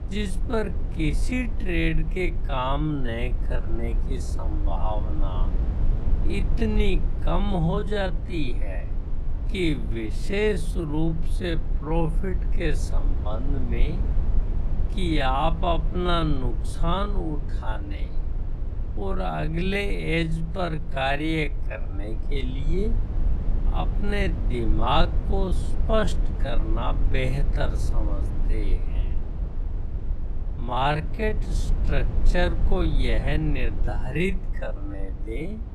जिस पर किसी ट्रेड के काम न करने की संभावना इतनी कम हो जाती है कि विशेष रूप से प्रॉफिट के संबंध में कि आप अपना नुकसान उठाने और अगले एज पर कार्य करने के लिए अपने दिमाग को स्पष्ट करना बेहतर समझते हैं मार्केट स्ट्रक्चर को यह निर्धारित करने दें